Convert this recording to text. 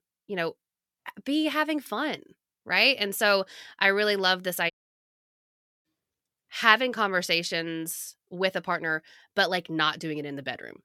you know, be having fun. Right. And so I really love this having conversations with a partner, but like not doing it in the bedroom.